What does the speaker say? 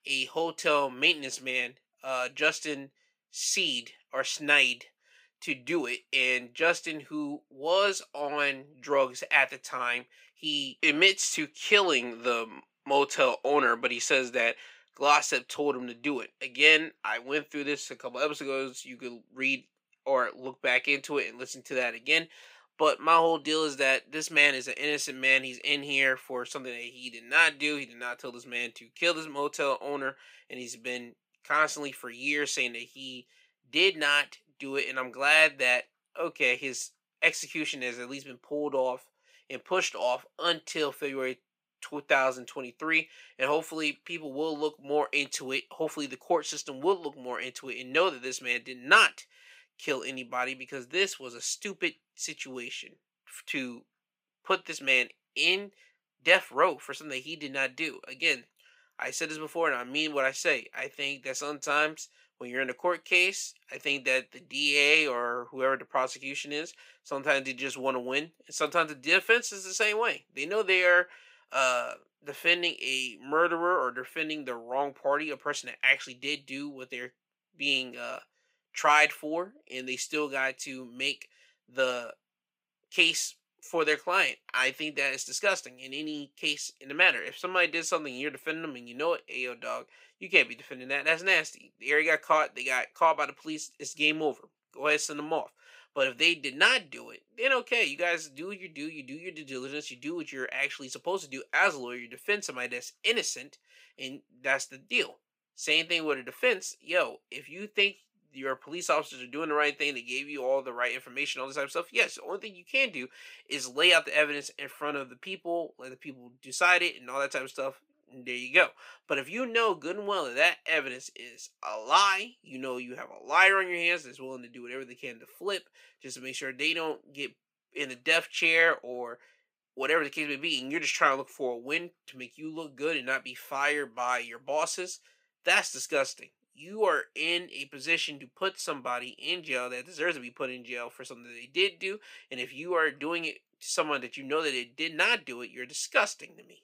a hotel maintenance man uh, justin seed or snyde to do it, and Justin, who was on drugs at the time, he admits to killing the motel owner, but he says that Glossip told him to do it. Again, I went through this a couple episodes ago, so You could read or look back into it and listen to that again. But my whole deal is that this man is an innocent man. He's in here for something that he did not do. He did not tell this man to kill this motel owner, and he's been constantly for years saying that he. Did not do it, and I'm glad that okay, his execution has at least been pulled off and pushed off until February 2023. And hopefully, people will look more into it. Hopefully, the court system will look more into it and know that this man did not kill anybody because this was a stupid situation to put this man in death row for something he did not do. Again, I said this before, and I mean what I say. I think that sometimes when you're in a court case i think that the da or whoever the prosecution is sometimes they just want to win and sometimes the defense is the same way they know they're uh, defending a murderer or defending the wrong party a person that actually did do what they're being uh tried for and they still got to make the case for their client i think that is disgusting in any case in the matter if somebody did something and you're defending them and you know it AO dog you can't be defending that. That's nasty. The area got caught. They got caught by the police. It's game over. Go ahead and send them off. But if they did not do it, then okay. You guys do what you do. You do your due diligence. You do what you're actually supposed to do as a lawyer. You defend somebody that's innocent. And that's the deal. Same thing with a defense. Yo, if you think your police officers are doing the right thing, they gave you all the right information, all this type of stuff. Yes, the only thing you can do is lay out the evidence in front of the people, let the people decide it, and all that type of stuff there you go but if you know good and well that, that evidence is a lie you know you have a liar on your hands that's willing to do whatever they can to flip just to make sure they don't get in a death chair or whatever the case may be and you're just trying to look for a win to make you look good and not be fired by your bosses that's disgusting you are in a position to put somebody in jail that deserves to be put in jail for something they did do and if you are doing it to someone that you know that it did not do it you're disgusting to me